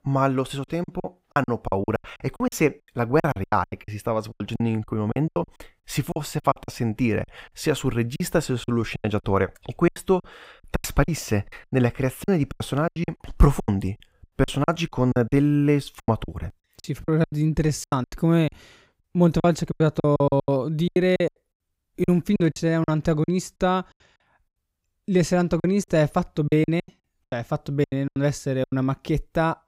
ma allo stesso tempo hanno paura. È come se la guerra reale che si stava svolgendo in quel momento si fosse fatta sentire sia sul regista sia sullo sceneggiatore. E questo trasparisse nella creazione di personaggi profondi, personaggi con delle sfumature. Sì, è proprio interessante. Come molte volte è capitato dire, in un film dove c'è un antagonista. L'essere antagonista è fatto bene, cioè è fatto bene, non deve essere una macchietta,